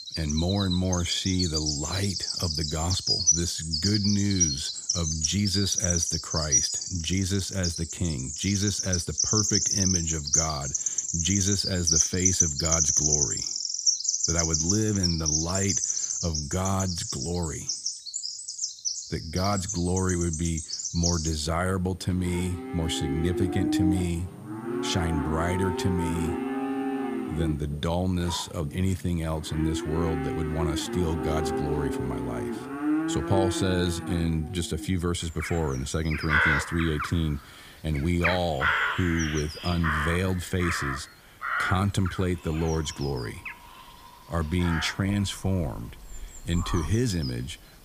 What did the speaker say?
and more and more see the light of the gospel, this good news of Jesus as the Christ, Jesus as the King, Jesus as the perfect image of God, Jesus as the face of God's glory, that I would live in the light of God's glory that God's glory would be more desirable to me, more significant to me, shine brighter to me than the dullness of anything else in this world that would want to steal God's glory from my life. So Paul says in just a few verses before in 2 Corinthians 3:18, and we all who with unveiled faces contemplate the Lord's glory are being transformed into his image